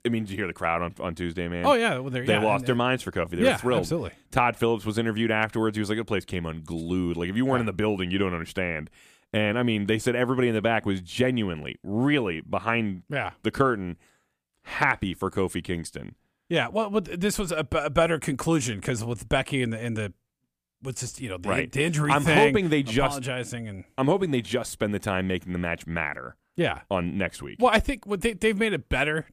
I mean, did you hear the crowd on, on Tuesday, man? Oh, yeah. Well, they yeah. lost and, their and, minds for Kofi. They yeah, were thrilled. Absolutely. Todd Phillips was interviewed afterwards. He was like, the place came unglued. Like, if you weren't yeah. in the building, you don't understand. And, I mean, they said everybody in the back was genuinely, really behind yeah. the curtain, happy for Kofi Kingston. Yeah. Well, this was a, b- a better conclusion because with Becky and in the. In the- What's just you know, the right. I'm thing, hoping they just and, I'm hoping they just spend the time making the match matter. Yeah. On next week. Well, I think what they have made it better